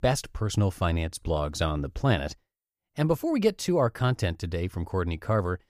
best personal finance blogs on the planet. And before we get to our content today from Courtney Carver,